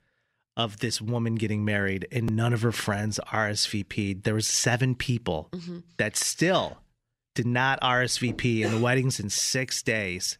of this woman getting married and none of her friends rsvp'd there were seven people mm-hmm. that still did not rsvp and the weddings in six days